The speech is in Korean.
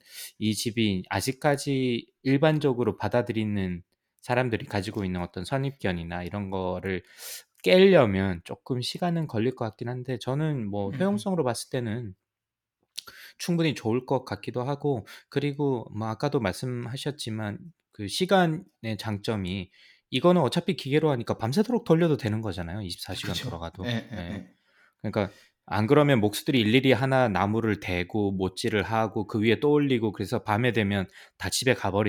이 집이 아직까지 일반적으로 받아들이는 사람들이 가지고 있는 어떤 선입견이나 이런 거를 깨려면 조금 시간은 걸릴 것 같긴 한데, 저는 뭐 음. 효용성으로 봤을 때는 충분히 좋을 것 같기도 하고 그리고 뭐 아까도 말씀하셨지만 그 시간의 장점이 이거는 어차피 기계로 하니까 밤새도록 돌려도 되는 거잖아요 24시간 돌아가도 그렇죠. 네, 네, 네. 네. 그러니까 안 그러면 목수들이 일일이 하나 나무를 대고 못질을 하고 그 위에 떠올리고 그래서 밤에 되면 다 집에